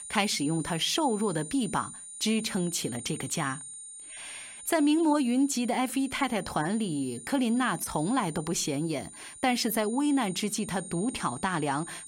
开始用她瘦弱的臂膀支撑起了这个家。在名模云集的 F1 太太团里，科林娜从来都不显眼，但是在危难之际，她独挑大梁